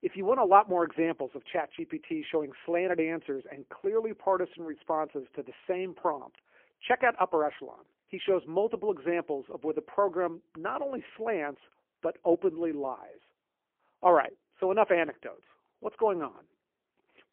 If you want a lot more examples of ChatGPT showing slanted answers and clearly partisan responses to the same prompt, check out Upper Echelon. He shows multiple examples of where the program not only slants, but openly lies. All right, so enough anecdotes. What's going on?